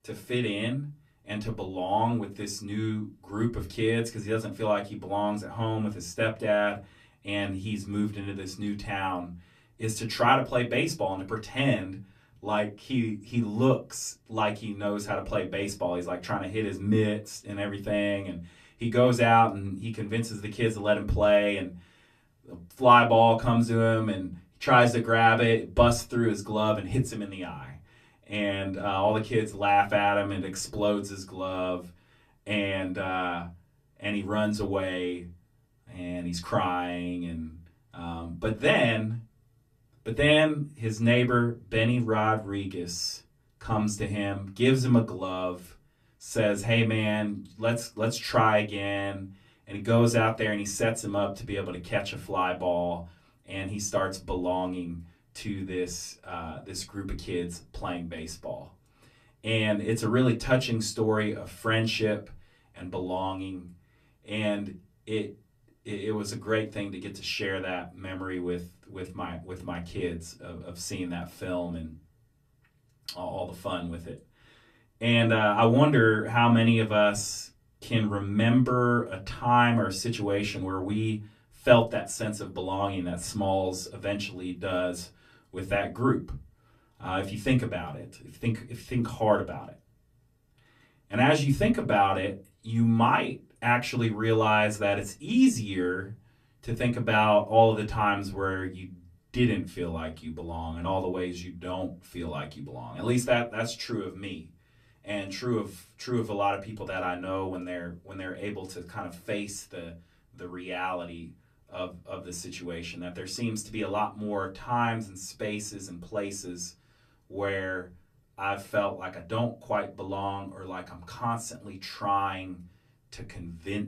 to fit in and to belong with this new group of kids because he doesn't feel like he belongs at home with his stepdad. And he's moved into this new town. Is to try to play baseball and to pretend like he he looks like he knows how to play baseball. He's like trying to hit his mitts and everything, and he goes out and he convinces the kids to let him play. And the fly ball comes to him and he tries to grab it. it, busts through his glove and hits him in the eye, and uh, all the kids laugh at him and it explodes his glove, and uh, and he runs away and he's crying, and um, but then but then his neighbor benny rodriguez comes to him gives him a glove says hey man let's let's try again and he goes out there and he sets him up to be able to catch a fly ball and he starts belonging to this uh, this group of kids playing baseball and it's a really touching story of friendship and belonging and it it was a great thing to get to share that memory with with my with my kids of, of seeing that film and all the fun with it. And uh, I wonder how many of us can remember a time or a situation where we felt that sense of belonging that Smalls eventually does with that group. Uh, if you think about it, if think if think hard about it, and as you think about it, you might actually realize that it's easier to think about all of the times where you didn't feel like you belong and all the ways you don't feel like you belong. At least that that's true of me and true of true of a lot of people that I know when they're when they're able to kind of face the the reality of of the situation that there seems to be a lot more times and spaces and places where I've felt like I don't quite belong or like I'm constantly trying to